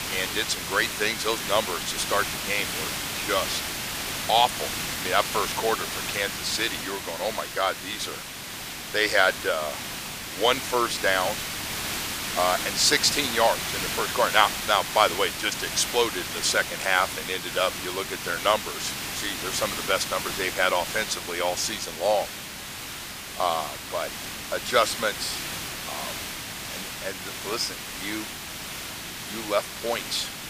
and did some great things. Those numbers to start the game were just awful. I mean that first quarter for Kansas City, you were going, "Oh my God, these are." They had uh, one first down, uh, and 16 yards in the first quarter. Now, now, by the way, just exploded in the second half and ended up. You look at their numbers. Geez, they're some of the best numbers they've had offensively all season long. Uh, but adjustments. Um, and and listen, you, you, you left points.